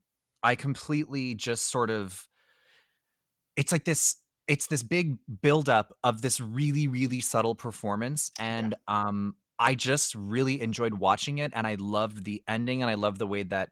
I completely just sort of it's like this it's this big buildup of this really, really subtle performance. And yeah. um I just really enjoyed watching it and I loved the ending and I love the way that